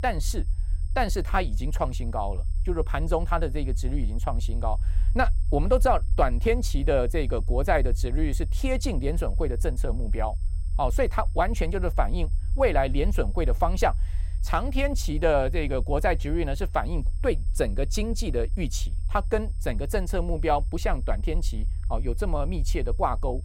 但是。但是它已经创新高了，就是盘中它的这个值率已经创新高。那我们都知道，短天期的这个国债的值率是贴近联准会的政策目标，哦，所以它完全就是反映未来联准会的方向。长天期的这个国债殖率呢，是反映对整个经济的预期，它跟整个政策目标不像短天期哦有这么密切的挂钩